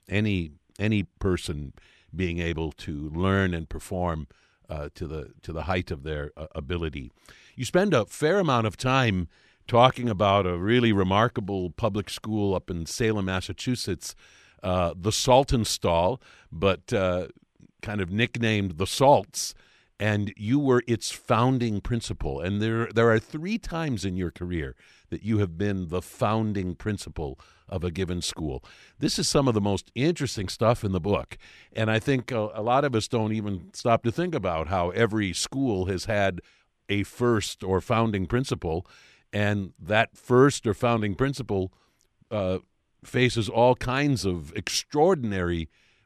any any person being able to learn and perform uh, to the to the height of their uh, ability, you spend a fair amount of time talking about a really remarkable public school up in Salem, Massachusetts, uh, the Saltonstall, but uh, kind of nicknamed the Salts. And you were its founding principal, and there there are three times in your career that you have been the founding principal of a given school. This is some of the most interesting stuff in the book, and I think a, a lot of us don't even stop to think about how every school has had a first or founding principal, and that first or founding principal uh, faces all kinds of extraordinary.